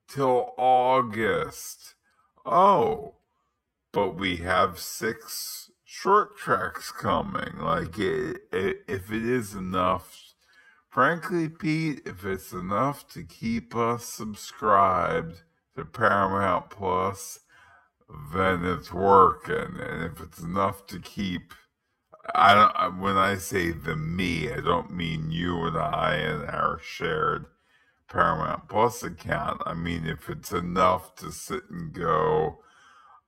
till August. Oh, but we have six short tracks coming. Like if it is enough, frankly, Pete, if it's enough to keep us subscribed to paramount plus, then it's working. And if it's enough to keep, I don't, when I say the me, I don't mean you and I and our shared paramount plus account. I mean, if it's enough to sit and go,